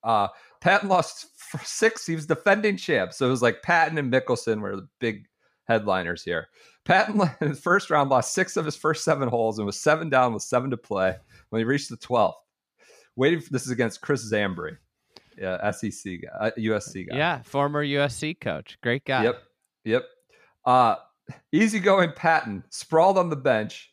Uh, Patton lost for six. He was defending champ, so it was like Patton and Mickelson were the big headliners here. Patton in the first round lost six of his first seven holes and was seven down with seven to play when he reached the twelfth. Waiting. for This is against Chris Zambri. Yeah, SEC guy, USC guy. Yeah, former USC coach. Great guy. Yep. Yep. Uh easygoing Patton sprawled on the bench